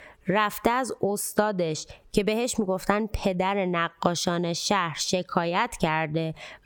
رفته از استادش که بهش میگفتن پدر نقاشان شهر شکایت کرده